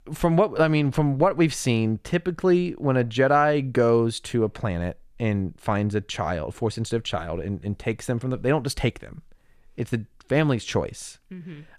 From what I mean, from what we've seen, typically when a Jedi goes to a planet and finds a child, force sensitive child, and and takes them from the, they don't just take them. It's the family's choice.